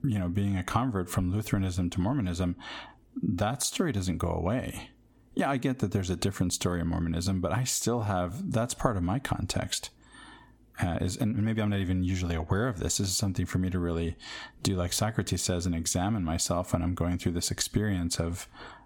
you know, being a convert from Lutheranism to Mormonism, that story doesn't go away. Yeah, I get that there's a different story of Mormonism, but I still have that's part of my context. Uh, is and maybe I'm not even usually aware of this. This is something for me to really. Do, like socrates says and examine myself when i'm going through this experience of,